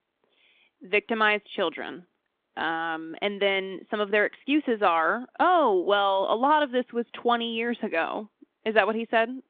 victimized children. Um, and then some of their excuses are oh, well, a lot of this was 20 years ago. Is that what he said?